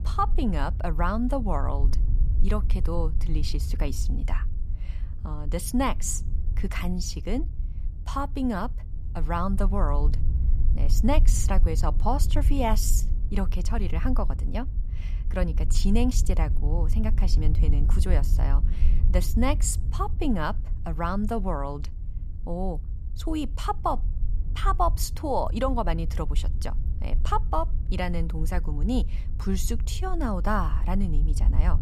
popping up around the world 이렇게도 들리실 수가 있습니다. 어, the snacks 그 간식은 popping up around the world. 네, snacks라고 해서 apostrophe s 이렇게 처리를 한 거거든요. 그러니까 진행 시제라고 생각하시면 되는 구조였어요 (the snacks popping up around the world) 오, 소위 팝업 팝업 스토어 이런 거 많이 들어보셨죠 예 네, 팝업이라는 동사 구문이 불쑥 튀어나오다라는 의미잖아요